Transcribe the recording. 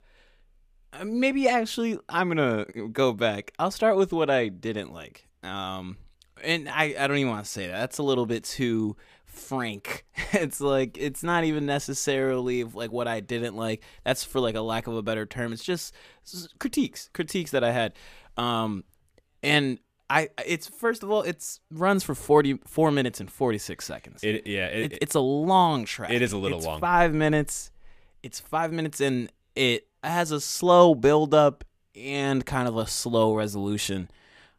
uh maybe actually I'm gonna go back. I'll start with what I didn't like. Um. And I, I don't even want to say that that's a little bit too frank. It's like it's not even necessarily like what I didn't like. That's for like a lack of a better term. It's just, it's just critiques critiques that I had. Um, and I it's first of all it's runs for forty four minutes and forty six seconds. It, yeah it, it, it, it's a long track. It is a little it's long. Five minutes, it's five minutes and it has a slow buildup and kind of a slow resolution.